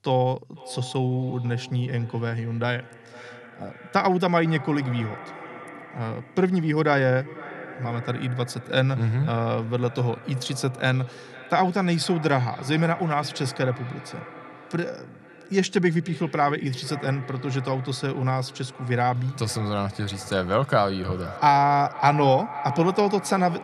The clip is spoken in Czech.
to, co jsou dnešní enkové Hyundai. Ta auta mají několik výhod. První výhoda je, máme tady i 20N, mm-hmm. vedle toho I30N. Ta auta nejsou drahá, zejména u nás v České republice. Pr- ještě bych vypíchl právě i30N, protože to auto se u nás v Česku vyrábí. To jsem zrovna chtěl říct, to je velká výhoda. A ano, a podle toho cena,